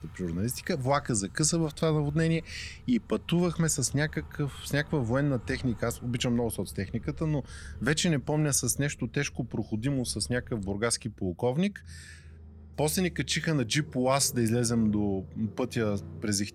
по журналистика. Влака за къса в това наводнение и пътувахме с, някакъв, с някаква военна техника. Аз обичам много соцтехниката, но вече не помня с нещо тежко, проходимо с някакъв бургаски полковник. После ни качиха на джип ОАС да излезем до пътя през